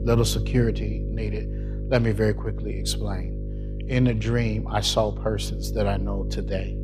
Little security needed. Let me very quickly explain. In a dream, I saw persons that I know today.